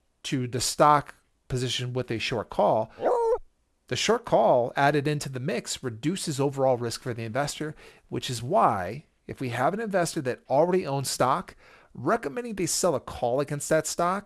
to the stock position with a short call, the short call added into the mix reduces overall risk for the investor, which is why if we have an investor that already owns stock, recommending they sell a call against that